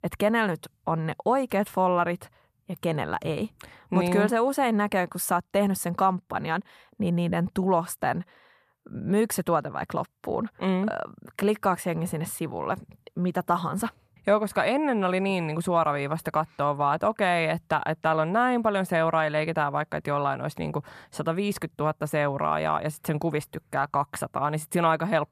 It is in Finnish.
Että kenellä nyt on ne oikeat follarit – ja kenellä ei. Mutta niin. kyllä se usein näkee, kun sä oot tehnyt sen kampanjan, niin niiden tulosten, myykö se tuote vaikka loppuun, mm. klikkaako sinne sivulle, mitä tahansa. Joo, koska ennen oli niin, niin kuin suoraviivasta katsoa vaan, että okei, että, että täällä on näin paljon seuraajia, ja leikitään vaikka, että jollain olisi niin kuin 150 000 seuraajaa, ja, ja sitten sen kuvistykkää 200 niin sitten siinä on aika